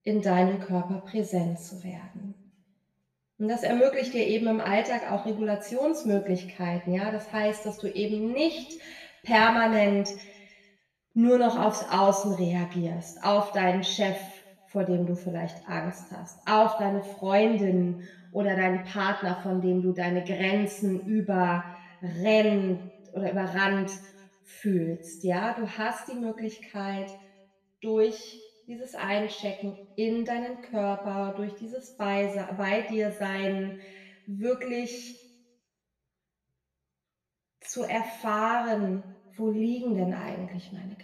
in deinem Körper präsent zu werden. Und das ermöglicht dir eben im Alltag auch Regulationsmöglichkeiten. Ja, das heißt, dass du eben nicht permanent nur noch aufs Außen reagierst, auf deinen Chef, vor dem du vielleicht Angst hast, auf deine Freundin oder deinen Partner, von dem du deine Grenzen überrennt oder überrannt fühlst. Ja, du hast die Möglichkeit durch dieses Einchecken in deinen Körper, durch dieses bei-, bei dir sein, wirklich zu erfahren, wo liegen denn eigentlich meine